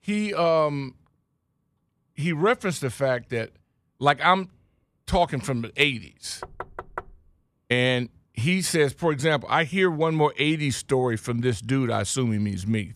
He um, he referenced the fact that, like I'm talking from the '80s, and he says, for example, I hear one more '80s story from this dude. I assume he means me.